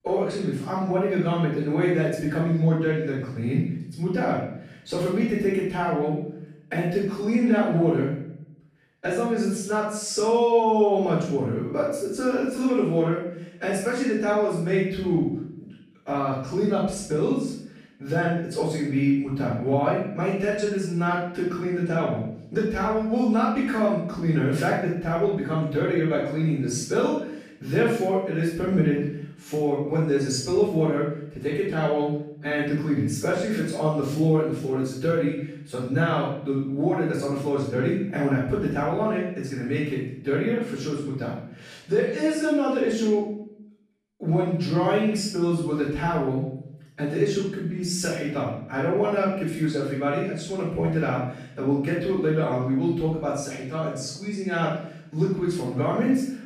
or excuse me, if I'm wetting a garment in a way that it's becoming more dirty than clean, it's mutar. So for me to take a towel and to clean that water, as long as it's not so much water, but it's a, it's a little bit of water, and especially the towel is made to uh, clean up spills then it's also going to be mutar. Why my intention is not to clean the towel. the towel will not become cleaner in fact, the towel will become dirtier by cleaning the spill, therefore it is permitted for when there's a spill of water to take a towel and to clean it, especially if it 's on the floor and the floor is dirty so now the water that 's on the floor is dirty and when I put the towel on it it 's going to make it dirtier for sure it 's mutar. there is another issue. When drying spills with a towel, and the issue could be sahita. I don't want to confuse everybody, I just want to point it out that we'll get to it later on. We will talk about sahita and squeezing out liquids from garments.